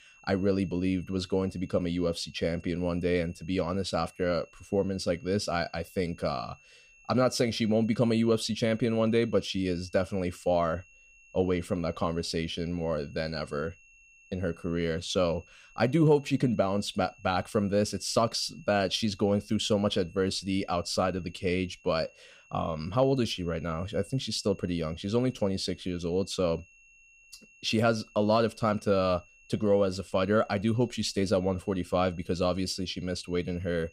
i really believed was going to become a ufc champion one day and to be honest after a performance like this i, I think uh, i'm not saying she won't become a ufc champion one day but she is definitely far Away from that conversation more than ever in her career. So I do hope she can bounce back from this. It sucks that she's going through so much adversity outside of the cage. But um, how old is she right now? I think she's still pretty young. She's only 26 years old, so she has a lot of time to to grow as a fighter. I do hope she stays at 145 because obviously she missed weight in her